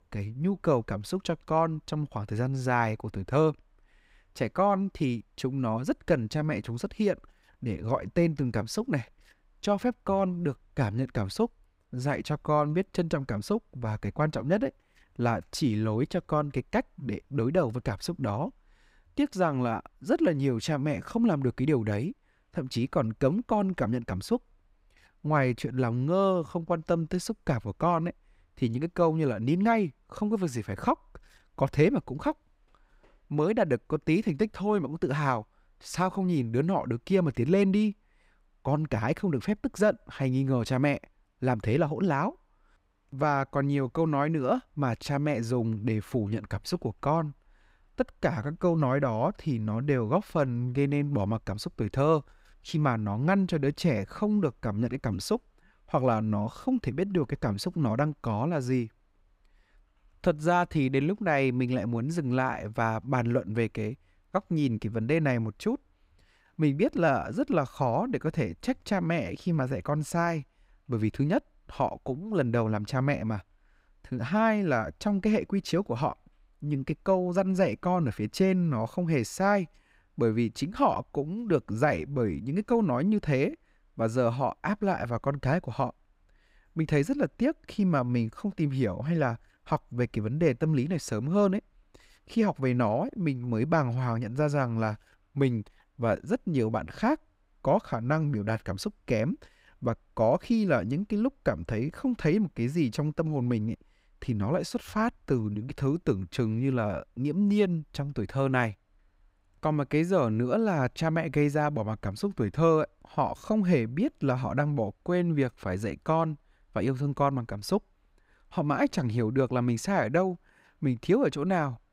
cái nhu cầu cảm xúc cho con trong khoảng thời gian dài của tuổi thơ. Trẻ con thì chúng nó rất cần cha mẹ chúng xuất hiện để gọi tên từng cảm xúc này, cho phép con được cảm nhận cảm xúc, dạy cho con biết trân trọng cảm xúc và cái quan trọng nhất ấy là chỉ lối cho con cái cách để đối đầu với cảm xúc đó. Tiếc rằng là rất là nhiều cha mẹ không làm được cái điều đấy thậm chí còn cấm con cảm nhận cảm xúc ngoài chuyện lòng ngơ không quan tâm tới xúc cảm của con ấy, thì những cái câu như là nín ngay không có việc gì phải khóc có thế mà cũng khóc mới đạt được có tí thành tích thôi mà cũng tự hào sao không nhìn đứa nọ đứa kia mà tiến lên đi con cái không được phép tức giận hay nghi ngờ cha mẹ làm thế là hỗn láo và còn nhiều câu nói nữa mà cha mẹ dùng để phủ nhận cảm xúc của con tất cả các câu nói đó thì nó đều góp phần gây nên, nên bỏ mặc cảm xúc tuổi thơ khi mà nó ngăn cho đứa trẻ không được cảm nhận cái cảm xúc hoặc là nó không thể biết được cái cảm xúc nó đang có là gì. Thật ra thì đến lúc này mình lại muốn dừng lại và bàn luận về cái góc nhìn cái vấn đề này một chút. Mình biết là rất là khó để có thể trách cha mẹ khi mà dạy con sai, bởi vì thứ nhất, họ cũng lần đầu làm cha mẹ mà. Thứ hai là trong cái hệ quy chiếu của họ, những cái câu dặn dạy con ở phía trên nó không hề sai bởi vì chính họ cũng được dạy bởi những cái câu nói như thế và giờ họ áp lại vào con cái của họ mình thấy rất là tiếc khi mà mình không tìm hiểu hay là học về cái vấn đề tâm lý này sớm hơn ấy khi học về nó ấy, mình mới bàng hoàng nhận ra rằng là mình và rất nhiều bạn khác có khả năng biểu đạt cảm xúc kém và có khi là những cái lúc cảm thấy không thấy một cái gì trong tâm hồn mình ấy, thì nó lại xuất phát từ những cái thứ tưởng chừng như là nghiễm nhiên trong tuổi thơ này còn mà cái giờ nữa là cha mẹ gây ra bỏ mặc cảm xúc tuổi thơ, ấy. họ không hề biết là họ đang bỏ quên việc phải dạy con và yêu thương con bằng cảm xúc. họ mãi chẳng hiểu được là mình sai ở đâu, mình thiếu ở chỗ nào.